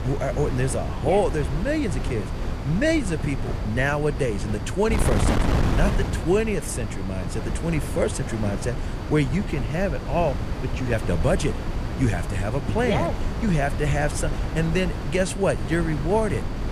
Who are? Or, and there's a whole. Yes. There's millions of kids, millions of people nowadays in the 21st century, not the 20th century mindset. The 21st century mindset where you can have it all, but you have to budget. You have to have a plan. Yes. You have to have some and then guess what? You're rewarded.